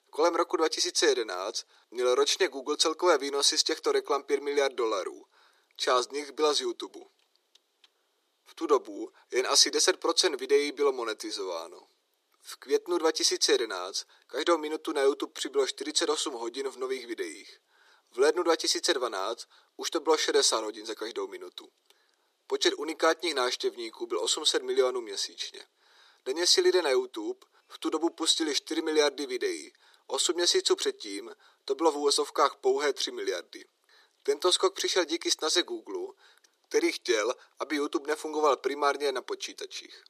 Kolem roku 2011 měl ročně Google celkové výnosy z těchto reklam 5 miliard dolarů. Část z nich byla z YouTube. V tu dobu jen asi 10 videí bylo monetizováno. V květnu 2011 každou minutu na YouTube přibylo 48 hodin v nových videích. V lednu 2012 už to bylo 60 hodin za každou minutu. Počet unikátních náštěvníků byl 800 milionů měsíčně. Denně si lidé na YouTube v tu dobu pustili 4 miliardy videí. 8 měsíců předtím to bylo v úzovkách pouhé 3 miliardy. Tento skok přišel díky snaze Google který chtěl, aby YouTube nefungoval primárně na počítačích.